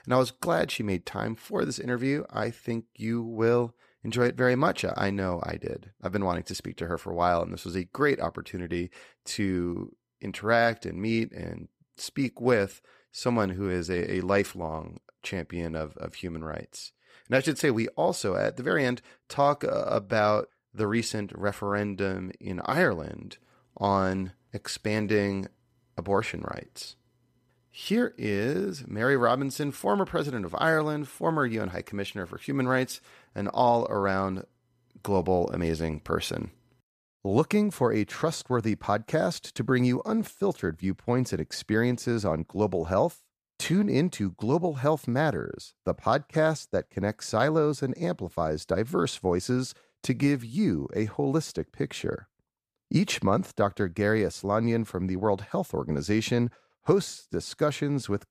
and I was glad she made time for this interview. I think you will. Enjoy it very much. I know I did. I've been wanting to speak to her for a while, and this was a great opportunity to interact and meet and speak with someone who is a, a lifelong champion of, of human rights. And I should say, we also at the very end talk about the recent referendum in Ireland on expanding abortion rights here is mary robinson former president of ireland former un high commissioner for human rights an all-around global amazing person looking for a trustworthy podcast to bring you unfiltered viewpoints and experiences on global health tune into global health matters the podcast that connects silos and amplifies diverse voices to give you a holistic picture each month dr gary aslanian from the world health organization Hosts discussions with